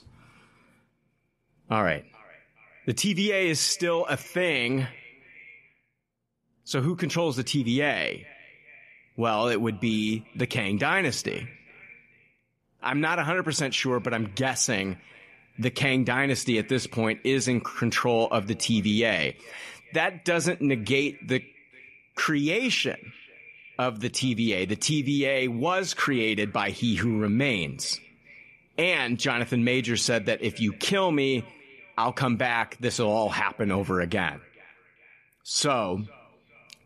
All right, the TVA is still a thing. So who controls the TVA? Well, it would be the Kang Dynasty. I'm not 100 percent sure, but I'm guessing the Kang Dynasty at this point is in control of the TVA. That doesn't negate the creation of the TVA. The TVA was created by He Who Remains. And Jonathan Major said that if you kill me, I'll come back. This will all happen over again. So